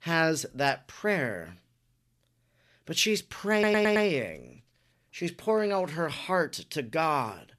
has that prayer. But she's praying, she's pouring out her heart to God.